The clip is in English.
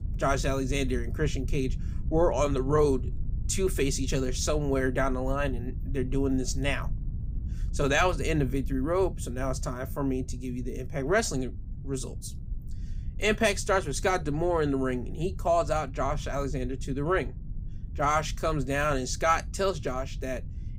Josh Alexander and Christian Cage were on the road. To face each other somewhere down the line, and they're doing this now. So that was the end of Victory Rope. So now it's time for me to give you the Impact Wrestling results. Impact starts with Scott Demore in the ring, and he calls out Josh Alexander to the ring. Josh comes down, and Scott tells Josh that